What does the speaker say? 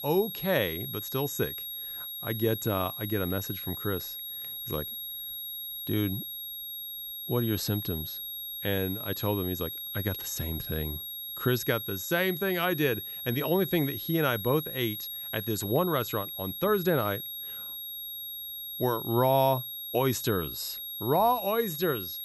okay, but still sick, I get uh, I get a message from Chris. He's like, dude, what are your symptoms? And I told him, he's like, I got the same thing. Chris got the same thing I did. And the only thing that he and I both ate at this one restaurant on Thursday night were raw oysters. Raw oysters.